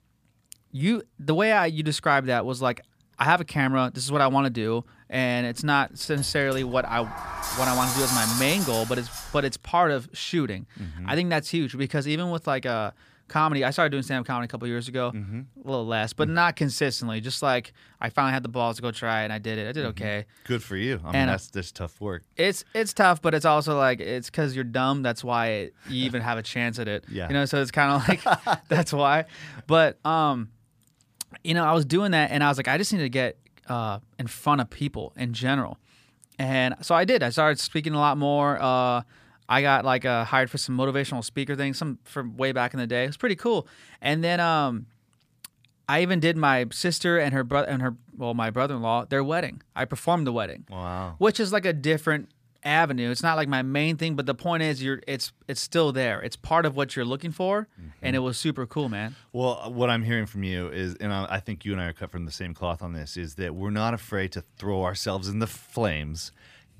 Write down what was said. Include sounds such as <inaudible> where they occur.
you the way i you described that was like I have a camera. This is what I want to do, and it's not necessarily what I what I want to do as my main goal, but it's but it's part of shooting. Mm-hmm. I think that's huge because even with like a comedy, I started doing stand up comedy a couple of years ago, mm-hmm. a little less, but mm-hmm. not consistently. Just like I finally had the balls to go try, it, and I did it. I did mm-hmm. okay. Good for you. I and mean, that's uh, this tough work. It's it's tough, but it's also like it's because you're dumb. That's why it, you even have a chance at it. Yeah, you know. So it's kind of <laughs> like that's why. But um. You know, I was doing that, and I was like, I just need to get uh, in front of people in general. And so I did. I started speaking a lot more. Uh, I got like uh, hired for some motivational speaker things. Some from way back in the day. It was pretty cool. And then um, I even did my sister and her brother and her. Well, my brother in law, their wedding. I performed the wedding. Wow. Which is like a different. Avenue. It's not like my main thing, but the point is, you're. It's it's still there. It's part of what you're looking for, mm-hmm. and it was super cool, man. Well, what I'm hearing from you is, and I, I think you and I are cut from the same cloth on this, is that we're not afraid to throw ourselves in the flames,